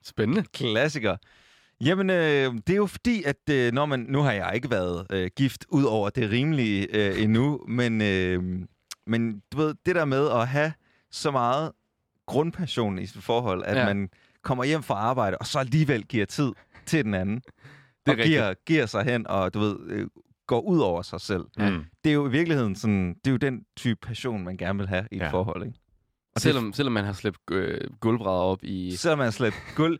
Spændende. Klassiker. Jamen, øh, det er jo fordi, at øh, når man, nu har jeg ikke været øh, gift ud over det rimelige øh, endnu, men øh, men du ved, det der med at have så meget grundpassion i et forhold, at ja. man kommer hjem fra arbejde og så alligevel giver tid til den anden det og giver, giver sig hen og du ved øh, går ud over sig selv. Mm. Det er jo i virkeligheden sådan, det er jo den type passion man gerne vil have i et ja. forhold. Ikke? selvom, det... selvom man har slæbt øh, op i... Selvom man har slæbt gulv...